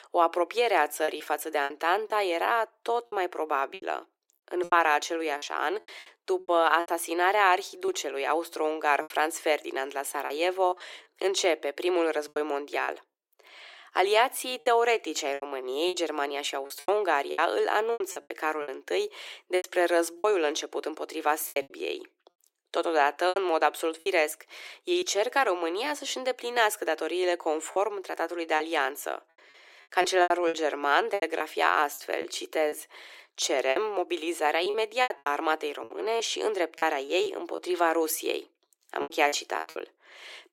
o apropiere a țării față de Antanta era tot mai probabilă în vara acelui așa an, după asasinarea arhiducelui austro-ungar Franz Ferdinand la Sarajevo, începe primul război mondial. Aliații teoretice ai României, Germania și Austro-Ungaria, îl anunță pe Carol I despre războiul început împotriva Serbiei. Totodată, în mod absolut firesc, ei cer ca România să-și îndeplinească datoriile conform tratatului de alianță. Cancelarul german telegrafia astfel, citez, Cerem mobilizarea imediată a armatei române și îndreptarea ei împotriva Rusiei. Am încheiat citatul.